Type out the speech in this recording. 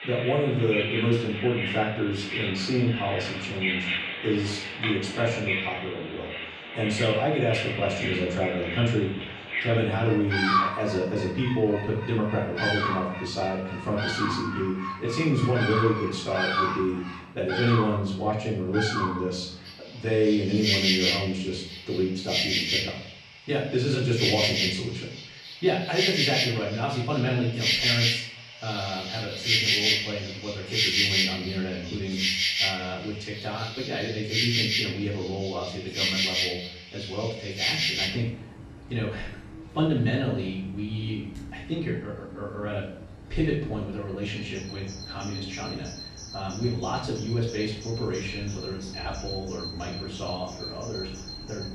that one of the, the most important factors in seeing policy change is the expression of popular will. And so I get asked the question as I travel the country kevin, how do we as a as a people put democrat and republican off to the side, confront the ccp? it seems one really good start would be that if anyone's watching or listening this, they and anyone in their homes just delete, stop using tiktok. yeah, this isn't just a washington solution. yeah, i think that's exactly right. i mean, obviously fundamentally, you know, parents uh, have a significant role to play in terms of what their kids are doing on the internet, including, uh, with tiktok. but yeah, I, I do think, you know, we have a role, obviously, at the government level as well to take action. i think, you know, Fundamentally, we I think are, are, are at a pivot point with our relationship with communist China. Um, we have lots of U.S.-based corporations, whether it's Apple or Microsoft or others, that are